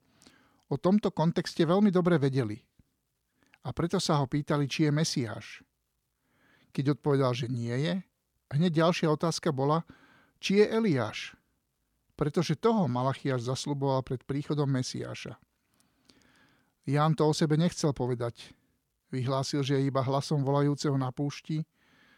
o tomto kontexte veľmi dobre vedeli. A preto sa ho pýtali, či je Mesiáš. Keď odpovedal, že nie je, hneď ďalšia otázka bola, či je Eliáš. Pretože toho Malachiáš zasluboval pred príchodom Mesiáša. Ján to o sebe nechcel povedať, vyhlásil, že je iba hlasom volajúceho na púšti